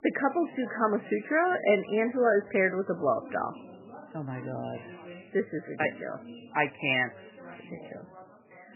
The couples do Kama Sutra and Angela is paired with a blow up doll. Oh my God. This is ridiculous. I, I can't ridiculous.